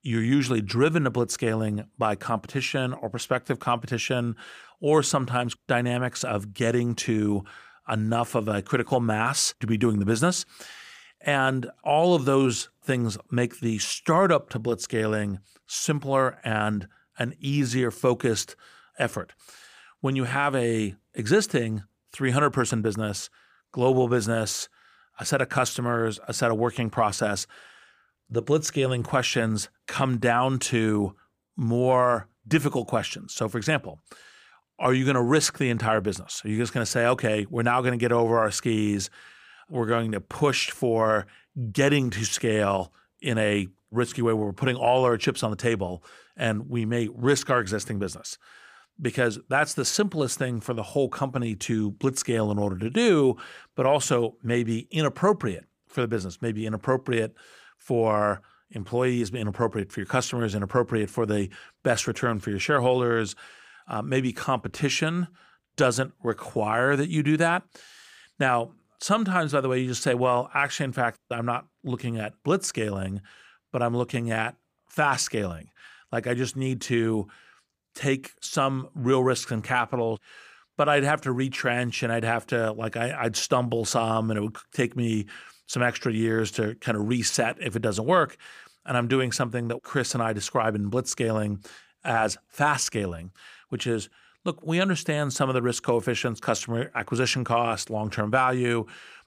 You're usually driven to blitzscaling by competition or prospective competition or sometimes dynamics of getting to enough of a critical mass to be doing the business. And all of those. Things make the startup to blitzscaling simpler and an easier focused effort. When you have a existing 300-person business, global business, a set of customers, a set of working process, the blitzscaling questions come down to more difficult questions. So, for example, are you going to risk the entire business? Are you just going to say, okay, we're now going to get over our skis? We're going to push for getting to scale in a risky way where we're putting all our chips on the table and we may risk our existing business. Because that's the simplest thing for the whole company to blitz scale in order to do, but also maybe inappropriate for the business, maybe inappropriate for employees, inappropriate for your customers, inappropriate for the best return for your shareholders. Uh, maybe competition doesn't require that you do that. Now sometimes by the way you just say well actually in fact i'm not looking at blitz scaling but i'm looking at fast scaling like i just need to take some real risks and capital but i'd have to retrench and i'd have to like I, i'd stumble some and it would take me some extra years to kind of reset if it doesn't work and i'm doing something that chris and i describe in blitz scaling as fast scaling which is Look, we understand some of the risk coefficients, customer acquisition costs, long term value,